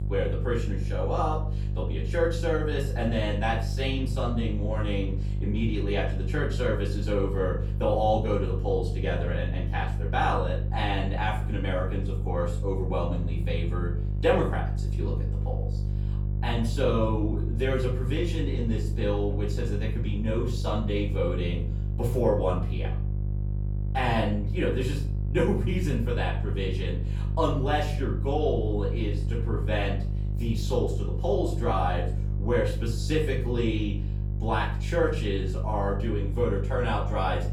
where the parishioners show up, there'll be a church service, and then that same Sunday morning, immediately after the church service is over, they'll all go to the polls together and, and cast their ballot. And African Americans, of course, overwhelmingly favor Democrats if you look at the polls. And so there is a provision in this bill which says that there could be no Sunday voting before 1 p.m and you know there's just no reason for that provision unless your goal is to prevent the souls to the polls drives where specifically black churches are doing voter turnout drives